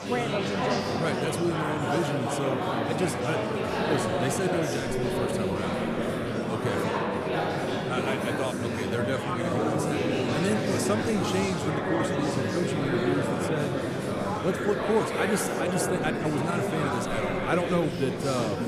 out randoms in general, right? That's within their own division, and so I, I just I, th- listen. They said no to Jacksonville first time around. Okay, fine. I I thought okay, they're definitely going to keep him on staff, and then th- something changed in the course of these head coaching interviews that said, "Let's flip course." I just I just think I, I was not a fan of this at all. I don't know that uh,